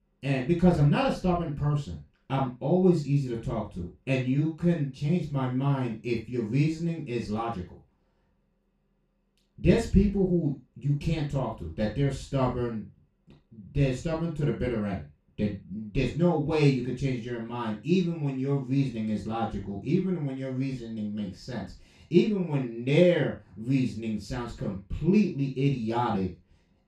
And because I'm not a stubborn person, I'm always easy to talk to. And you can change my mind if your reasoning is logical. There's people who you can't talk to that they're stubborn they're stubborn to the bitter end they're, there's no way you could change their mind even when your reasoning is logical even when your reasoning makes sense even when their reasoning sounds completely idiotic